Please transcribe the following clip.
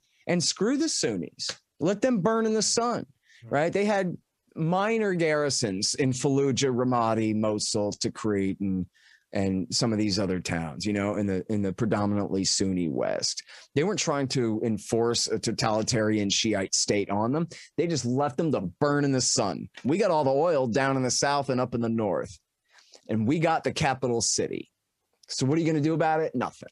and screw the sunnis let them burn in the sun Right, they had minor garrisons in Fallujah, Ramadi, Mosul, Tikrit, and and some of these other towns. You know, in the in the predominantly Sunni West, they weren't trying to enforce a totalitarian Shiite state on them. They just left them to burn in the sun. We got all the oil down in the south and up in the north, and we got the capital city. So what are you going to do about it?